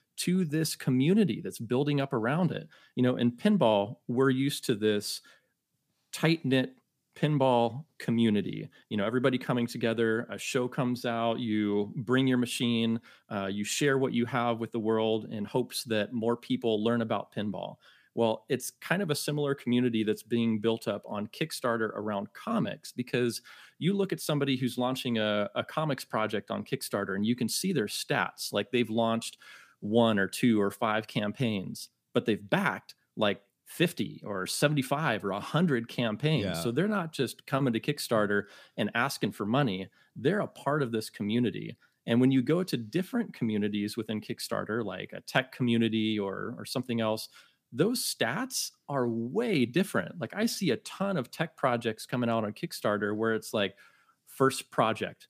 to this community that's building up around it. You know, in Pinball, we're used to this tight knit Pinball community, you know, everybody coming together, a show comes out, you bring your machine, uh, you share what you have with the world in hopes that more people learn about pinball. Well, it's kind of a similar community that's being built up on Kickstarter around comics because you look at somebody who's launching a, a comics project on Kickstarter and you can see their stats like they've launched one or two or five campaigns, but they've backed like 50 or 75 or 100 campaigns. Yeah. So they're not just coming to Kickstarter and asking for money. They're a part of this community. And when you go to different communities within Kickstarter like a tech community or or something else, those stats are way different. Like I see a ton of tech projects coming out on Kickstarter where it's like first project,